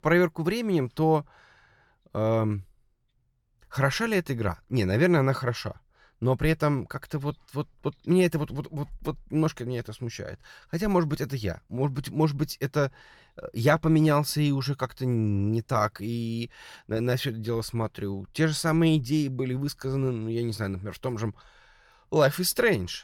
проверку временем, то эм, хороша ли эта игра? Не, наверное, она хороша. Но при этом как-то вот, вот, вот мне это вот, вот, вот, вот, немножко меня это смущает. Хотя, может быть, это я. Может быть, может быть, это я поменялся и уже как-то не так и на, на все это дело смотрю. Те же самые идеи были высказаны, ну, я не знаю, например, в том же Life is Strange.